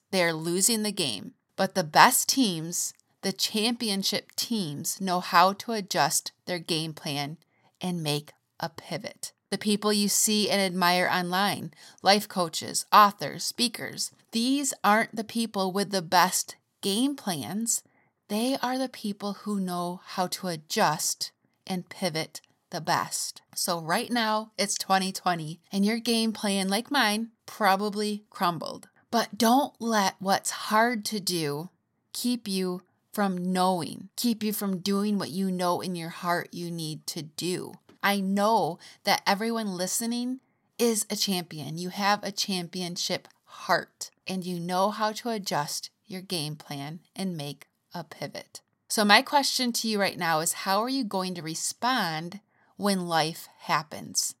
they are losing the game. But the best teams, the championship teams, know how to adjust their game plan and make a pivot. The people you see and admire online, life coaches, authors, speakers, these aren't the people with the best game plans. They are the people who know how to adjust and pivot the best. So, right now, it's 2020, and your game plan, like mine, probably crumbled. But don't let what's hard to do keep you from knowing, keep you from doing what you know in your heart you need to do. I know that everyone listening is a champion. You have a championship heart and you know how to adjust your game plan and make a pivot. So, my question to you right now is how are you going to respond when life happens?